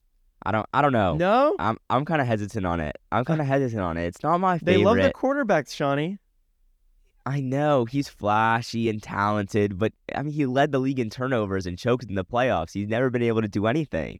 i don't i don't know no i'm i'm kind of hesitant on it i'm kind of hesitant on it it's not my favorite they love the quarterbacks shawnee I know. He's flashy and talented, but I mean he led the league in turnovers and choked in the playoffs. He's never been able to do